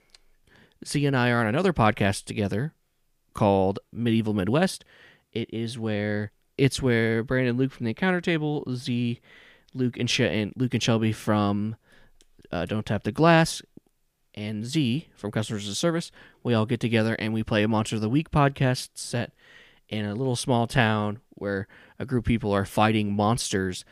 z and i are on another podcast together called medieval midwest it is where it's where brandon luke from the encounter table z luke and and Sh- luke and shelby from uh, don't tap the glass and Z from Customers of Service, we all get together and we play a Monster of the Week podcast set in a little small town where a group of people are fighting monsters,